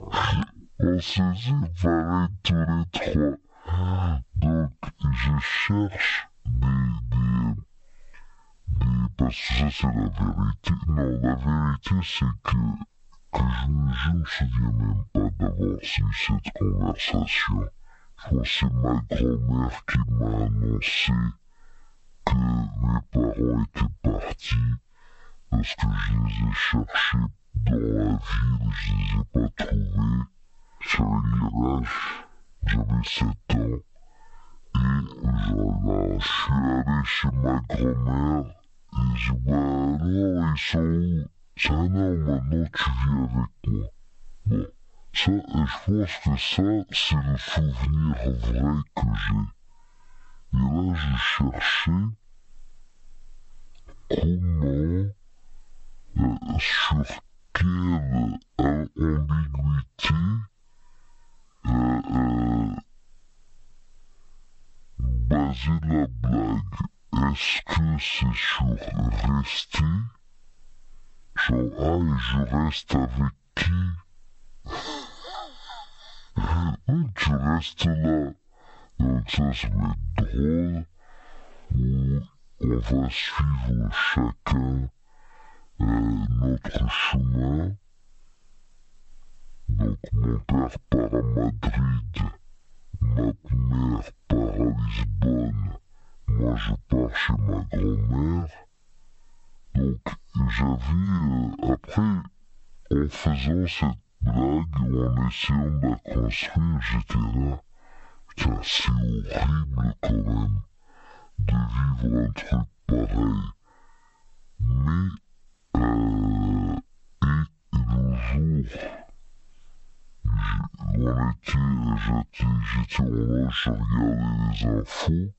on s'est séparés tous les trois. Donc, je cherche des, des, des. Parce que ça, c'est la vérité. Non, la vérité, c'est que, que je ne me, me souviens même pas d'avoir eu cette conversation. Je pense que c'est ma grand-mère qui m'a annoncé que mes parents étaient partis parce que je les ai cherchés dans la ville, je ne les ai pas trouvés. Tu avec et... quel âge j'avais 7 ans et oh, genre, hein. je suis allé chez ma grand-mère et je dis Ben bah, alors, ils sont où Tiens, ah, non, maintenant tu vis avec moi. Bon, ça, je pense que ça, c'est le souvenir vrai que j'ai. Et là, je cherchais comment, euh, sur quelle ambiguïté euh, euh, baser la blague. Est-ce que c'est sur rester Genre, ah, et je reste avec qui Tu restes là. Donc, ça, ça va être drôle. où on va suivre chacun euh, notre chemin donc mon père part à Madrid, ma mère part à Lisbonne, moi je pars chez ma grand-mère. Donc j'avais euh, après en faisant cette blague, en essayant de la construire, j'étais là, tiens c'est horrible quand même de vivre un truc pareil. Mais euh, et le jour, je, on était, j'étais, j'étais en loge, je regardais les infos,